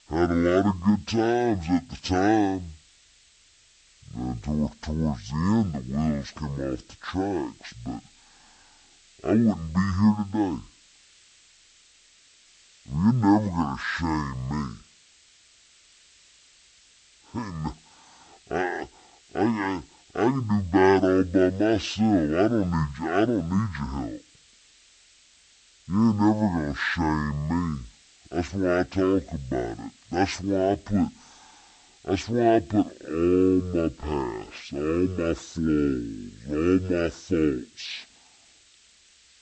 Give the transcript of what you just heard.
Had a lot of good times at the time. And then towards the end, the wheels came off the tracks, but I wouldn't be here today. I mean, you're never going to shame me. Hey, I, I, I can do bad all by myself. I don't need you. I don't need your help. You ain't never gonna shame me. That's why I talk about it. That's why I put that's why I put all my past, all my flaws, all my faults